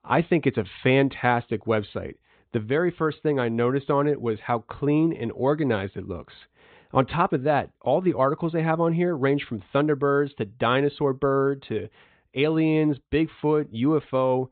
I think it's a fantastic website. The very first thing I noticed on it was how clean and organized it looks. On top of that, all the articles they have on here range from thunderbirds to dinosaur bird to aliens, Bigfoot, UFO,